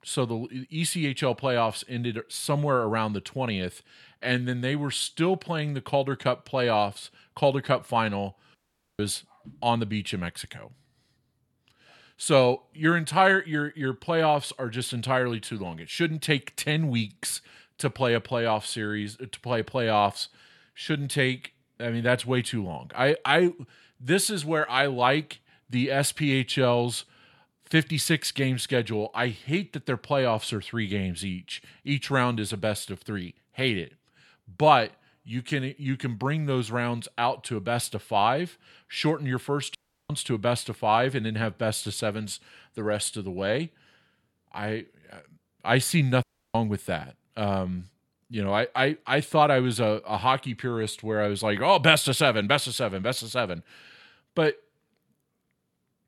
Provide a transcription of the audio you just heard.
So the ECHL playoffs ended somewhere around the 20th. And then they were still playing the Calder Cup playoffs, Calder Cup final was on the beach in Mexico. So your entire your your playoffs are just entirely too long. It shouldn't take 10 weeks to play a playoff series to play playoffs. Shouldn't take I mean that's way too long. I I this is where I like the SPHL's 56 game schedule. I hate that their playoffs are 3 games each. Each round is a best of 3. Hate it. But you can you can bring those rounds out to a best of 5. Shorten your first two rounds to a best of five, and then have best of sevens the rest of the way. I I see nothing wrong with that. Um, you know, I I I thought I was a, a hockey purist where I was like, oh, best of seven, best of seven, best of seven. But